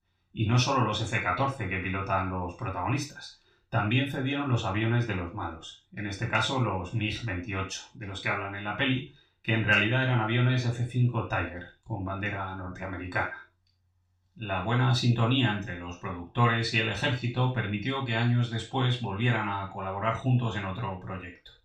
Y no solo los F-14 que pilotan los protagonistas. También cedieron los aviones de los malos. En este caso los MIG-28, de los que hablan en la peli, que en realidad eran aviones F-5 Tiger con bandera norteamericana. La buena sintonía entre los productores y el ejército permitió que años después volvieran a colaborar juntos en otro proyecto,